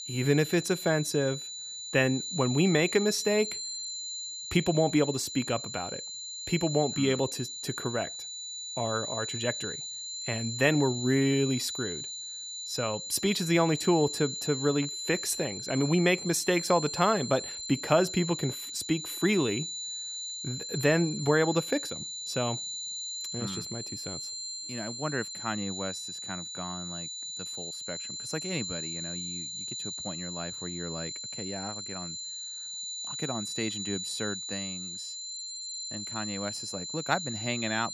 even if it's offensive, then when we make a mistake, people won't be able to speak up about it. People won't mm. be able to, to correct our, our trajectory. And then we're really screwed. So, speech is the only tool to, to really fix things. I mean, we make mistakes all the time, but because people can f- speak freely, th- then we're able to fix them. So, that's mm. yeah, just my two cents you know i wonder if kanye west has kind of gone like the full spectrum cuz like anybody you know you, you get to a point in your life where you're like okay yeah i'll get on i'll get on stage and do absurd things and kanye west is like look i've been hanging out